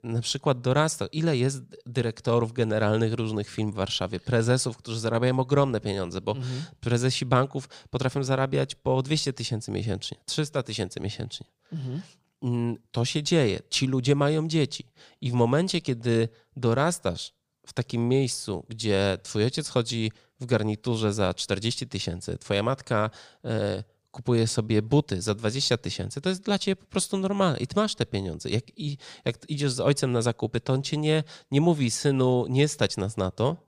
na przykład dorasta, ile jest dyrektorów generalnych różnych firm w Warszawie, prezesów, którzy zarabiają ogromne pieniądze, bo mhm. prezesi banków potrafią zarabiać po 200 tysięcy miesięcznie, 300 tysięcy miesięcznie. Mhm. To się dzieje, ci ludzie mają dzieci. I w momencie, kiedy dorastasz, w takim miejscu, gdzie twój ojciec chodzi w garniturze za 40 tysięcy, twoja matka y, kupuje sobie buty za 20 tysięcy, to jest dla ciebie po prostu normalne i ty masz te pieniądze. Jak, i, jak idziesz z ojcem na zakupy, to on cię nie, nie mówi, synu, nie stać nas na to,